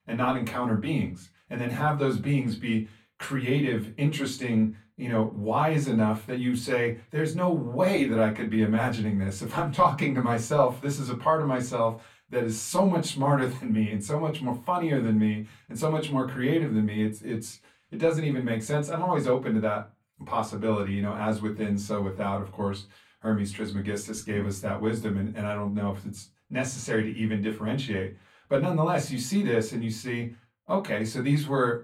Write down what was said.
and not encounter beings, and then have those beings be creative, interesting, you know, wise enough that you say, There's no way that I could be imagining this. If I'm talking to myself, this is a part of myself that is so much smarter than me, and so much more funnier than me, and so much more creative than me. It's, it's, it doesn't even make sense. I'm always open to that possibility, you know, as within, so without. Of course, Hermes Trismegistus gave us that wisdom, and, and I don't know if it's necessary to even differentiate but nonetheless you see this and you see okay so these were